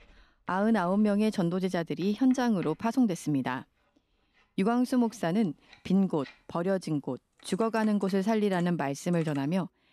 99명의 전도제자들이 현장으로 파송됐습니다. 유광수 목사는 빈 곳, 버려진 곳, 죽어가는 곳을 살리라는 말씀을 전하며